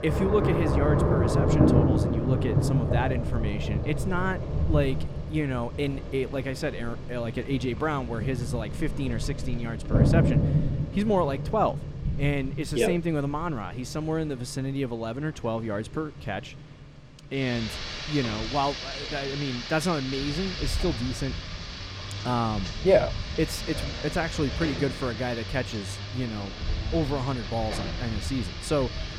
if you look at his yards per reception totals and you look at some of that information, it's not like, you know, in a, like I said, like at AJ Brown, where his is like 15 or 16 yards per reception, he's more like 12. And it's the yep. same thing with Amonra. He's somewhere in the vicinity of eleven or twelve yards per catch, and you know, while that—I mean, that's not amazing. It's still decent. Um, yeah, it's it's it's actually pretty good for a guy that catches you know over hundred balls on in a season. So,